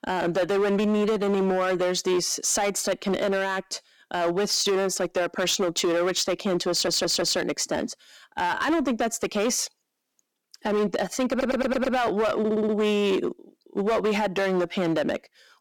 um, that they wouldn't be needed anymore. There's these sites that can interact uh, with students like they're a personal tutor, which they can to a certain extent. Uh, I don't think that's the case. I mean, think about what we, what we had during the pandemic.